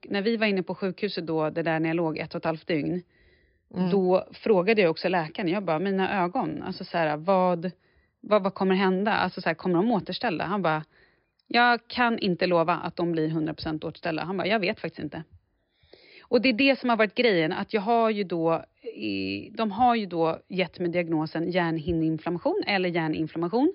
när vi var inne på sjukhuset, då- det där när jag låg ett och ett halvt dygn, mm. då frågade jag också läkaren, jag bara, mina ögon, Alltså så här, vad, vad, vad kommer hända? Alltså så här, kommer de återställa? Han bara, jag kan inte lova att de blir 100 återställda. Han bara, jag vet faktiskt inte. Och det är det som har varit grejen, att jag har ju då, de har ju då gett mig diagnosen hjärnhinneinflammation eller hjärninflammation.